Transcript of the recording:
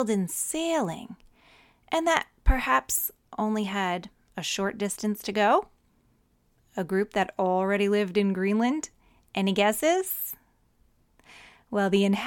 in sailing, and that perhaps only had a short distance to go? A group that already lived in Greenland? Any guesses? Well, the